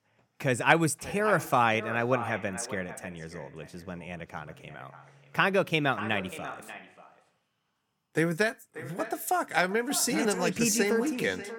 Because I was terrified and I wouldn't have been scared at 10 years old, which is when Anaconda came out. Congo came out in 95. They were that. What the fuck? I remember seeing them like like, the same weekend.